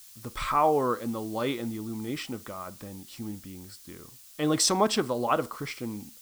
the power and the light and the illumination of God than human beings do. And like so much of a lot of Christian